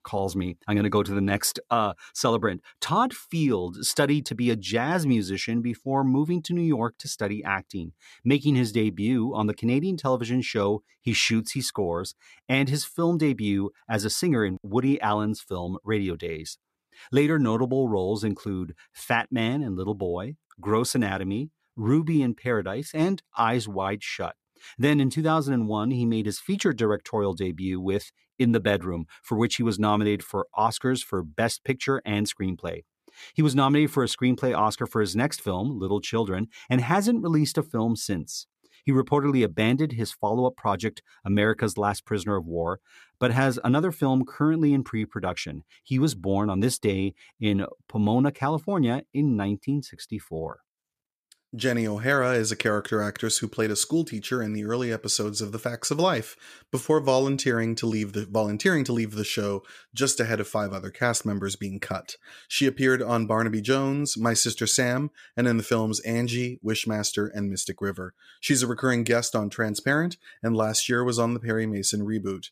calls me i'm going to go to the next uh, celebrant todd field studied to be a jazz musician before moving to new york to study acting making his debut on the canadian television show he shoots he scores and his film debut as a singer in woody allen's film radio days later notable roles include fat man and little boy gross anatomy Ruby in Paradise, and Eyes Wide Shut. Then in 2001, he made his feature directorial debut with In the Bedroom, for which he was nominated for Oscars for Best Picture and Screenplay. He was nominated for a screenplay Oscar for his next film, Little Children, and hasn't released a film since. He reportedly abandoned his follow up project, America's Last Prisoner of War, but has another film currently in pre production. He was born on this day in Pomona, California in 1964. Jenny O'Hara is a character actress who played a schoolteacher in the early episodes of The Facts of Life before volunteering to, leave the, volunteering to leave the show just ahead of five other cast members being cut. She appeared on Barnaby Jones, My Sister Sam, and in the films Angie, Wishmaster, and Mystic River. She's a recurring guest on Transparent, and last year was on the Perry Mason reboot.